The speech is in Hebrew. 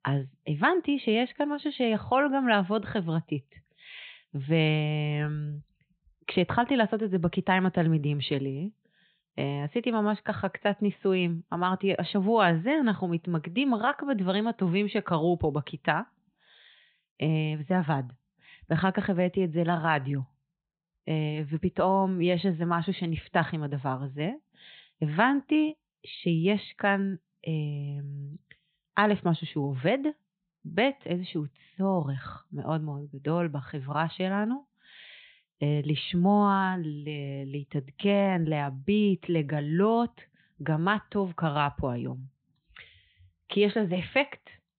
אז הבנתי שיש כאן משהו שיכול גם לעבוד חברתית. וכשהתחלתי לעשות את זה בכיתה עם התלמידים שלי, עשיתי ממש ככה קצת ניסויים. אמרתי, השבוע הזה אנחנו מתמקדים רק בדברים הטובים שקרו פה בכיתה. וזה עבד ואחר כך הבאתי את זה לרדיו ופתאום יש איזה משהו שנפתח עם הדבר הזה הבנתי שיש כאן א', משהו שהוא עובד ב', איזשהו צורך מאוד מאוד גדול בחברה שלנו לשמוע, ל- להתעדכן, להביט, לגלות גם מה טוב קרה פה היום כי יש לזה אפקט